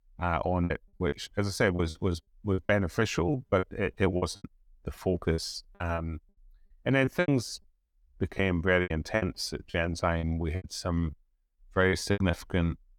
uh, on it, which, as I said, was, was was beneficial, but it it wasn't the focus. Um, and then things became very intense at Genzyme. We had some very significant